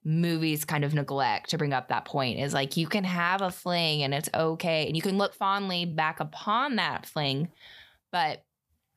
movies kind of neglect to bring up that point. Is like you can have a fling and it's okay, and you can look fondly back upon that fling, but